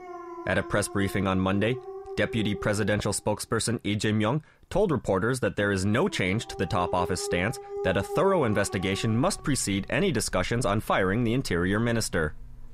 At a press briefing on Monday, Deputy Presidential Spokesperson Lee Jae-myung told reporters that there is no change to the top office stance that a thorough investigation must precede any discussions on firing the Interior Minister.